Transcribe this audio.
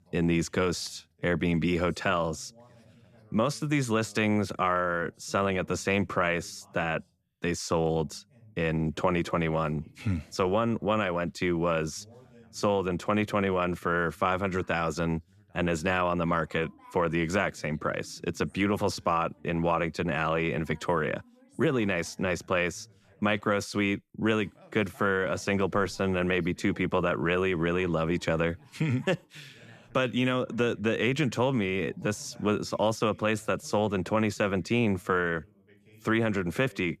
in these ghost airbnb hotels most of these listings are selling at the same price that they sold in 2021. Hmm. So one one I went to was sold in 2021 for five hundred thousand and is now on the market for the exact same price. It's a beautiful spot in Waddington Alley in Victoria. Really nice, nice place. Micro suite, really good for a single person and maybe two people that really, really love each other. But you know the the agent told me this was also a place that sold in 2017 for three hundred and fifty